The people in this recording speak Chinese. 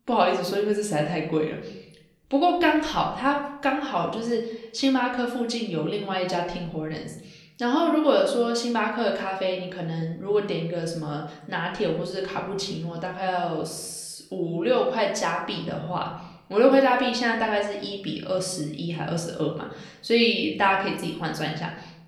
不好意思说，因为这实在太贵了。不过刚好他刚好就是星巴克附近有另外一家 Tin Hortens。然后，如果说星巴克咖啡，你可能如果点一个什么拿铁或是卡布奇诺，大概要五六块加币的话，五六块加币现在大概是一比二十一还二十二嘛，所以大家可以自己换算一下